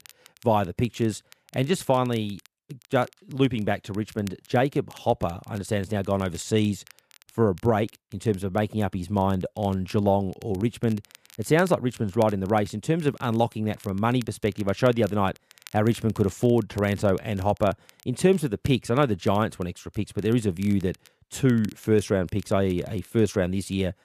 via the pictures. And just finally, looping back to Richmond, Jacob Hopper, I understand, has now gone overseas for a break in terms of making up his mind on Geelong or Richmond. It sounds like Richmond's right in the race. In terms of unlocking that from a money perspective, I showed the other night how Richmond could afford Toronto and Hopper. In terms of the picks, I know the Giants want extra picks, but there is a view that two first round picks, i.e., a first round this year